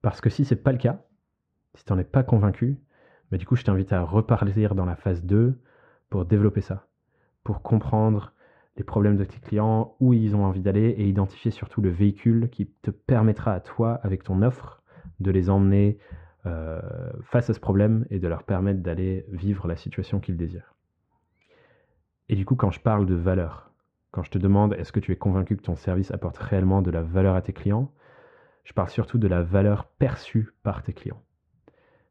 Parce que si ce n'est pas le cas, si tu n'en es pas convaincu, bah du coup, je t'invite à reparler dans la phase 2 pour développer ça, pour comprendre les problèmes de tes clients, où ils ont envie d'aller et identifier surtout le véhicule qui te permettra à toi, avec ton offre, de les emmener euh, face à ce problème et de leur permettre d'aller vivre la situation qu'ils désirent. Et du coup, quand je parle de valeur, quand je te demande est-ce que tu es convaincu que ton service apporte réellement de la valeur à tes clients, je parle surtout de la valeur perçue par tes clients.